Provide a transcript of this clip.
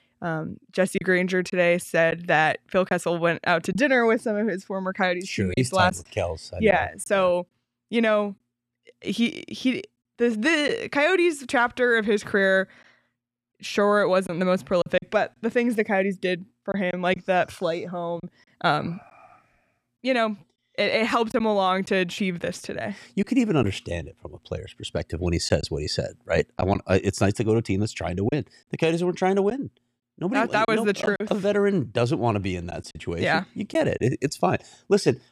Um, Jesse Granger today said that Phil Kessel went out to dinner with some of his former Coyotes sure, teammates he's last with Yeah, know. so you know, he he. The Coyotes chapter of his career, sure it wasn't the most prolific, but the things the Coyotes did for him, like that flight home, um, you know, it, it helped him along to achieve this today. You could even understand it from a player's perspective when he says what he said. Right? I want. Uh, it's nice to go to a team that's trying to win. The Coyotes weren't trying to win. Nobody, that was no, the truth. A, a veteran doesn't want to be in that situation. Yeah, you get it. it. It's fine. Listen,